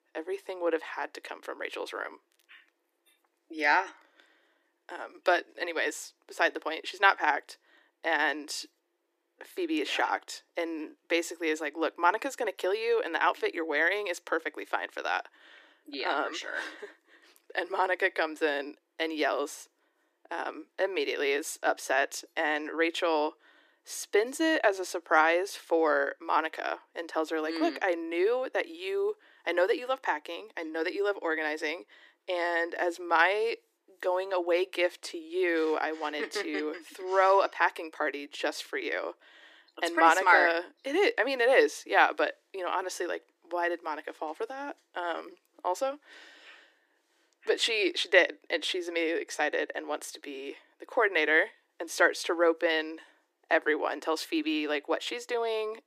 everything would have had to come from rachel's room yeah um, but anyways beside the point she's not packed and Phoebe is yeah. shocked and basically is like, Look, Monica's gonna kill you and the outfit you're wearing is perfectly fine for that. Yeah, um, for sure. And Monica comes in and yells, um, immediately is upset. And Rachel spins it as a surprise for Monica and tells her, like, mm. look, I knew that you I know that you love packing, I know that you love organizing, and as my Going away gift to you, I wanted to throw a packing party just for you. That's and Monica, smart. it is, I mean, it is, yeah, but you know, honestly, like, why did Monica fall for that? Um, also, but she, she did, and she's immediately excited and wants to be the coordinator and starts to rope in everyone, tells Phoebe like what she's doing.